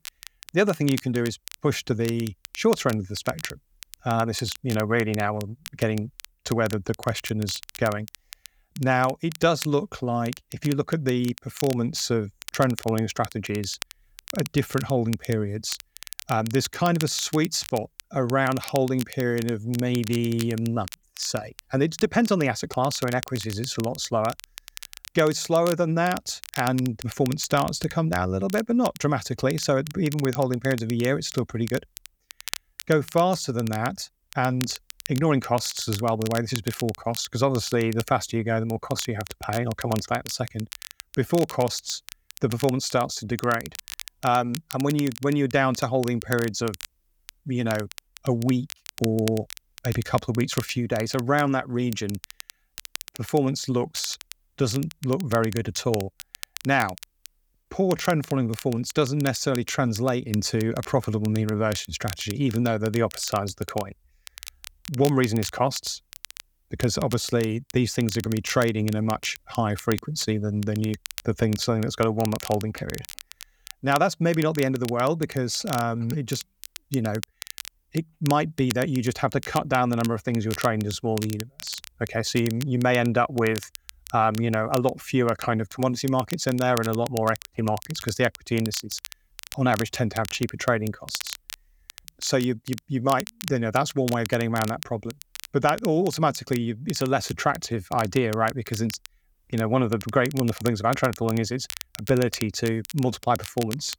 The other thing you can do is push to the shorter end of the spectrum. Uh, this is, you know, really now we're getting to where the, the question is going. Now it does look like if you look at the performance of trend following strategies at different holding periods, um, there's kind of a sweet spot around holding period of maybe a month, say, and it depends on the asset class. So in equities, it's a lot slower. Go slower than that and performance starts to come down a little bit, but not dramatically, so it, even with holding periods of a year, it's still pretty good, go faster than that and ignoring costs as well, by the way, this is before costs, because obviously the faster you go, the more costs you have to pay, and I'll come on to that in a second, before costs, the performance starts to degrade um, and when, you, when you're down to holding periods of, you know, a week or maybe a couple of weeks or a few days around that region, performance looks doesn't look very good at all. Now, poor trend following performance doesn't necessarily translate into a profitable mean reversion strategy, even though they're the opposite side of the coin. One reason is costs, because obviously these things are going to be trading in a much higher frequency than than you the thing something that's got a one month holding period. Now, that's maybe not the end of the world because um, it just you know it might be that you just have to cut down the number of things you're trading to smaller universe. Okay, so you, you may end up with um, you know, a lot fewer kind of commodity markets in there and a lot more equity markets because the equity indices on average tend to have cheaper trading costs. So you, you you might, you know, that's one way of getting around that problem. But that automatically you, it's a less attractive idea, right? Because it's, you know, one of the great, wonderful things about trend following is its ability to multiply performance